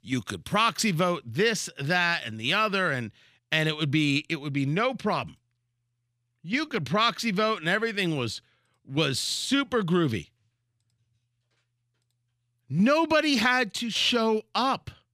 You could proxy vote this, that, and the other. And and it would be it would be no problem. You could proxy vote and everything was was super groovy. Nobody had to show up.